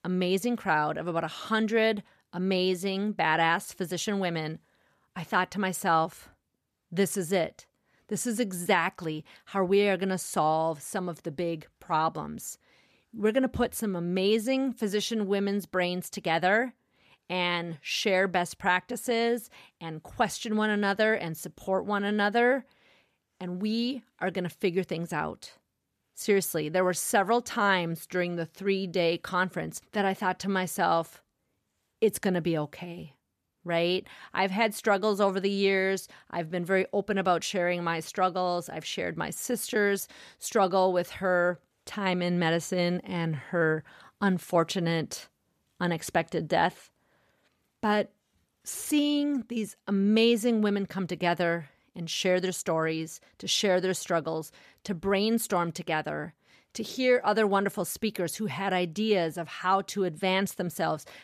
amazing crowd of about 100 amazing badass physician women, I thought to myself, this is it. This is exactly how we are going to solve some of the big problems. We're going to put some amazing physician women's brains together and share best practices and question one another and support one another. And we are going to figure things out. Seriously, there were several times during the three day conference that I thought to myself, it's going to be okay. Right? I've had struggles over the years. I've been very open about sharing my struggles. I've shared my sister's struggle with her time in medicine and her unfortunate, unexpected death. But seeing these amazing women come together and share their stories, to share their struggles, to brainstorm together, to hear other wonderful speakers who had ideas of how to advance themselves,